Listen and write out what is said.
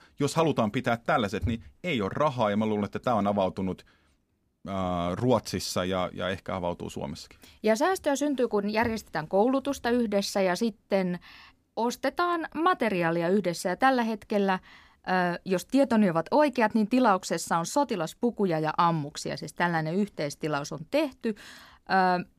jos halutaan pitää tällaiset, niin ei ole rahaa. Ja mä luulen, että tämä on avautunut ää, Ruotsissa ja, ja ehkä avautuu Suomessakin. Ja säästöä syntyy, kun järjestetään koulutusta yhdessä ja sitten ostetaan materiaalia yhdessä ja tällä hetkellä jos tietoni ovat oikeat, niin tilauksessa on sotilaspukuja ja ammuksia, siis tällainen yhteistilaus on tehty,